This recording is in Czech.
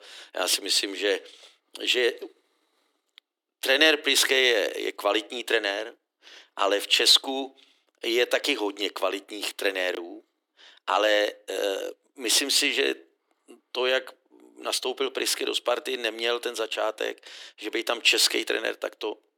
Já si myslím, že, že... trenér Priske je, je, kvalitní trenér, ale v Česku je taky hodně kvalitních trenérů. Ale e, myslím si, že to, jak nastoupil Prisky do Sparty, neměl ten začátek, že by tam český trenér, tak to